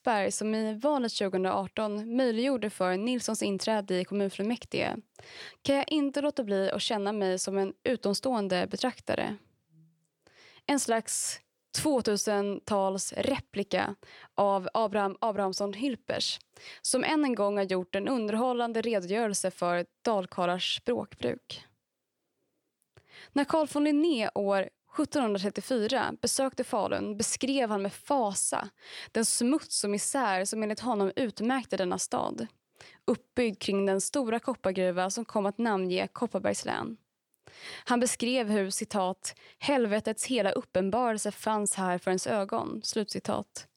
som i valet 2018 möjliggjorde för Nilssons inträde i kommunfullmäktige kan jag inte låta bli att känna mig som en utomstående betraktare, En slags... 2000-tals replika av Abraham Abrahamsson Hylpers- som än en gång har gjort en underhållande redogörelse för Dalkaras språkbruk. När Carl von Linné år 1734 besökte Falun beskrev han med fasa den smuts och misär som enligt honom utmärkte denna stad uppbyggd kring den stora koppargruva som kom att namnge Kopparbergs län. Han beskrev hur citat- ”helvetets hela uppenbarelse fanns här för ens ögon” slutcitat,